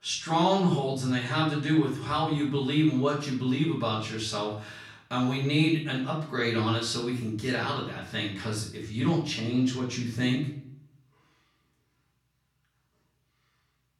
strongholds and they have to do with how you believe and what you believe about yourself. And we need an upgrade on it so we can get out of that thing. Because if you don't change what you think,